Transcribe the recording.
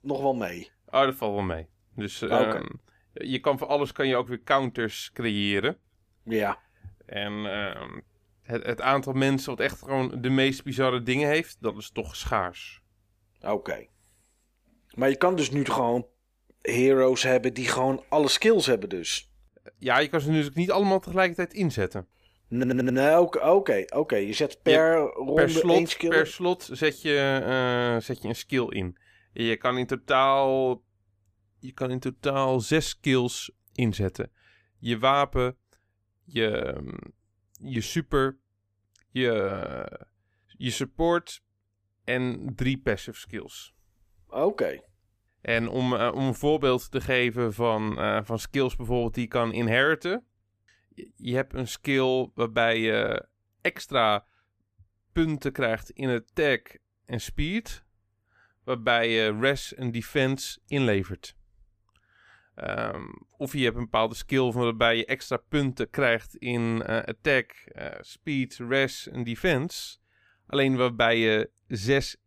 nog wel mee? Oh, dat valt wel mee. Dus. Uh, okay. Je kan voor alles kan je ook weer counters creëren. Ja. En. Uh, het, het aantal mensen wat echt gewoon de meest bizarre dingen heeft. dat is toch schaars. Oké. Okay. Maar je kan dus nu gewoon. heroes hebben die gewoon alle skills hebben, dus. Ja, je kan ze natuurlijk dus niet allemaal tegelijkertijd inzetten. Nou, oké, okay, oké. Okay. Je zet per slot. per slot, één per slot zet, je, uh, zet je. een skill in. Je kan in totaal. Je kan in totaal zes skills inzetten: je wapen, je, je super, je, je support en drie passive skills. Oké. Okay. En om, uh, om een voorbeeld te geven van, uh, van skills bijvoorbeeld die je kan inheriten: je, je hebt een skill waarbij je extra punten krijgt in attack en speed, waarbij je res en defense inlevert. Um, of je hebt een bepaalde skill waarbij je extra punten krijgt in uh, attack, uh, speed, res en defense. Alleen waarbij je zes